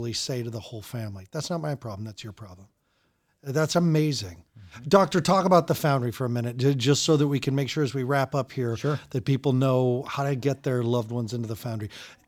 say to the whole family that's not my problem that's your problem that's amazing Doctor, talk about the foundry for a minute, just so that we can make sure as we wrap up here sure. that people know how to get their loved ones into the foundry.